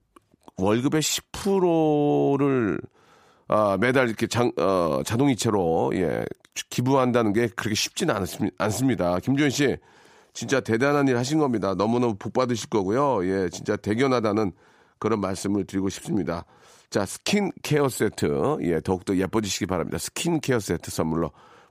월급의 10%를 매달 이렇게 어, 자동 이체로 예 기부한다는 게 그렇게 쉽지는 않습니다. 김준현 씨. 진짜 대단한 일 하신 겁니다. 너무너무 복 받으실 거고요. 예, 진짜 대견하다는 그런 말씀을 드리고 싶습니다. 자, 스킨케어 세트 예, 더욱더 예뻐지시기 바랍니다. 스킨케어 세트 선물로